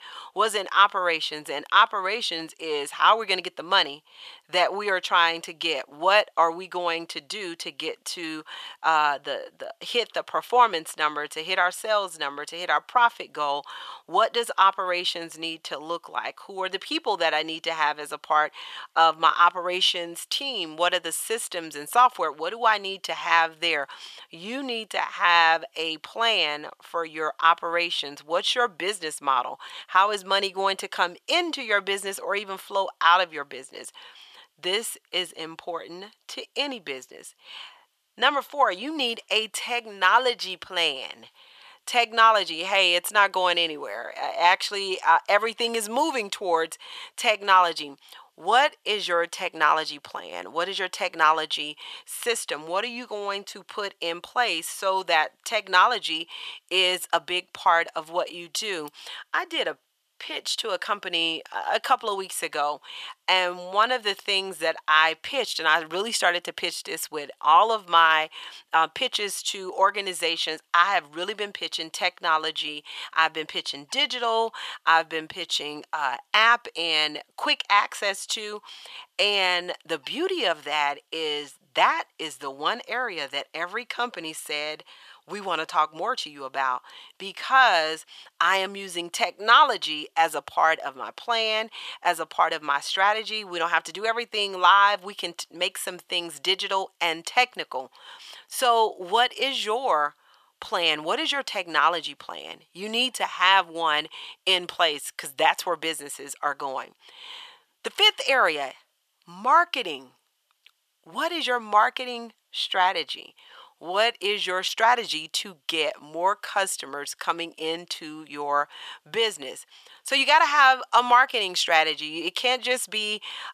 was in operations and operations is how we're going to get the money that we are trying to get? What are we going to do to get to uh, the, the hit the performance number, to hit our sales number, to hit our profit goal? What does operations need to look like? Who are the people that I need to have as a part of my operations team? What are the systems and software? What do I need to have there? You need to have a plan for your operations. What's your business model? How is money going to come into your business or even flow out of your business? This is important to any business. Number four, you need a technology plan. Technology, hey, it's not going anywhere. Actually, uh, everything is moving towards technology. What is your technology plan? What is your technology system? What are you going to put in place so that technology is a big part of what you do? I did a pitched to a company a couple of weeks ago and one of the things that i pitched and i really started to pitch this with all of my uh, pitches to organizations i have really been pitching technology i've been pitching digital i've been pitching uh, app and quick access to and the beauty of that is that is the one area that every company said we want to talk more to you about because I am using technology as a part of my plan, as a part of my strategy. We don't have to do everything live. We can t- make some things digital and technical. So, what is your plan? What is your technology plan? You need to have one in place because that's where businesses are going. The fifth area: marketing. What is your marketing strategy? What is your strategy to get more customers coming into your business? So, you got to have a marketing strategy. It can't just be